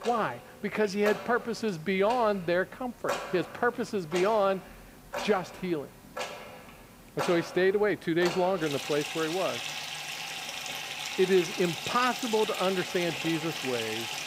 Why? Because he had purposes beyond their comfort, His purposes beyond just healing. And so he stayed away two days longer in the place where he was. It is impossible to understand Jesus' ways